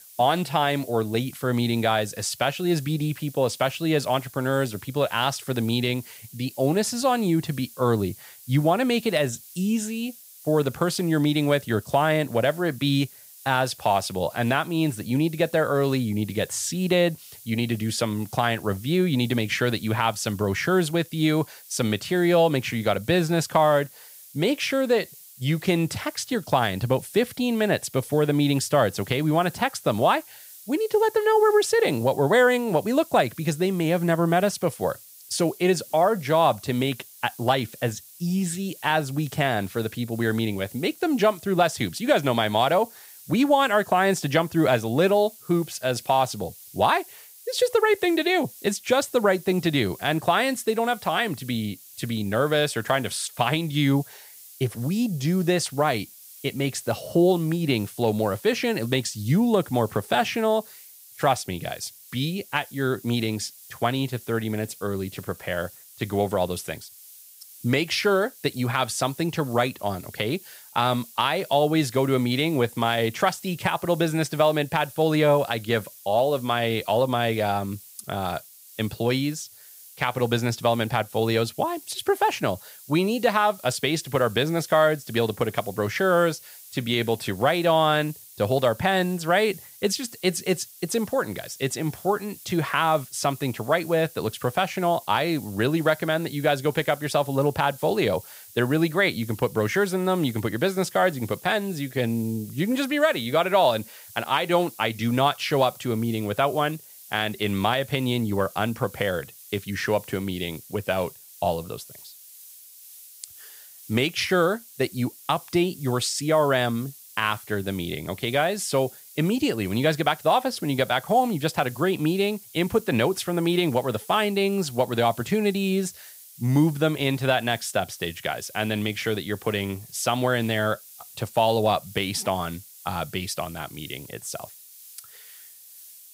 on time or late for a meeting, guys, especially as BD people, especially as entrepreneurs or people that asked for the meeting. The onus is on you to be early. You want to make it as easy for the person you're meeting with, your client, whatever it be, as possible. And that means that you need to get there early. You need to get seated. You need to do some client review. You need to make sure that you have some brochures with you, some material. Make sure you got a business card. Make sure that you can text your client about 15 minutes before the meeting starts. Okay, we want to text them. Why? We need to let them know where we're sitting, what we're wearing, what we look like, because they may have never met us before. So it is our job to make life as easy as we can for the people we are meeting with. Make them jump through less hoops. You guys know my motto we want our clients to jump through as little hoops as possible. Why? It's just the right thing to do. It's just the right thing to do. And clients, they don't have time to be. To be nervous or trying to find you. If we do this right, it makes the whole meeting flow more efficient. It makes you look more professional. Trust me, guys. Be at your meetings twenty to thirty minutes early to prepare to go over all those things. Make sure that you have something to write on. Okay, um, I always go to a meeting with my trusty capital business development padfolio. I give all of my all of my um, uh, employees capital business development padfolios why it's just professional we need to have a space to put our business cards to be able to put a couple brochures to be able to write on to hold our pens right it's just it's it's it's important guys it's important to have something to write with that looks professional i really recommend that you guys go pick up yourself a little padfolio they're really great you can put brochures in them you can put your business cards you can put pens you can you can just be ready you got it all and and i don't i do not show up to a meeting without one and in my opinion, you are unprepared if you show up to a meeting without all of those things. Make sure that you update your CRM after the meeting. okay guys. so immediately when you guys get back to the office when you get back home, you just had a great meeting. input the notes from the meeting. What were the findings? what were the opportunities? move them into that next step stage guys. and then make sure that you're putting somewhere in there to follow up based on uh, based on that meeting itself.